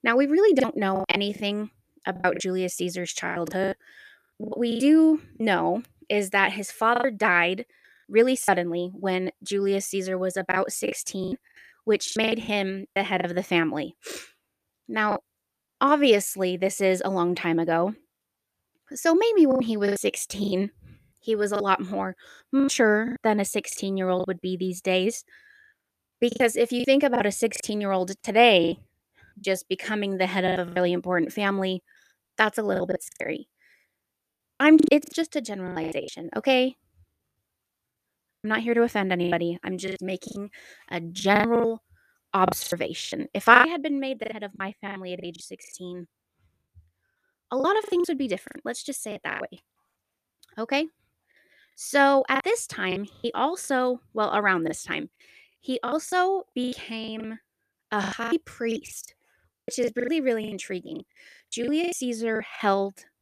Now, we really don't know anything about Julius Caesar's childhood. What we do know is that his father died really suddenly when Julius Caesar was about 16, which made him the head of the family. Now, obviously, this is a long time ago. So, maybe when he was 16, he was a lot more mature than a 16-year-old would be these days because if you think about a 16-year-old today just becoming the head of a really important family that's a little bit scary i'm it's just a generalization okay i'm not here to offend anybody i'm just making a general observation if i had been made the head of my family at age 16 a lot of things would be different let's just say it that way okay so at this time, he also, well, around this time, he also became a high priest, which is really, really intriguing. Julius Caesar held